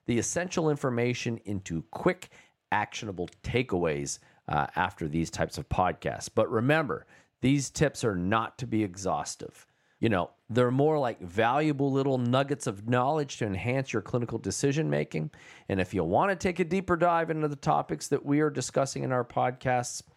the essential information into quick Actionable takeaways uh, after these types of podcasts. But remember, these tips are not to be exhaustive. You know, they're more like valuable little nuggets of knowledge to enhance your clinical decision making. And if you want to take a deeper dive into the topics that we are discussing in our podcasts,